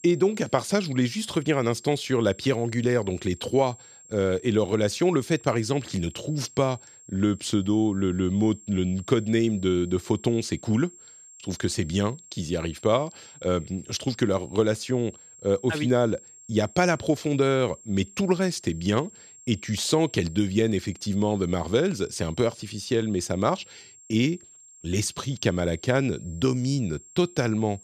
et donc à part ça, je voulais juste revenir un instant sur la pierre angulaire, donc les trois euh, et leur relation. Le fait, par exemple, qu'ils ne trouvent pas le pseudo, le, le mot, le code name de, de photon, c'est cool. Je trouve que c'est bien qu'ils n'y arrivent pas. Euh, je trouve que leur relation, euh, au ah final, il oui. n'y a pas la profondeur, mais tout le reste est bien. Et tu sens qu'elles deviennent effectivement The Marvels. C'est un peu artificiel, mais ça marche. Et l'esprit Kamalakan domine totalement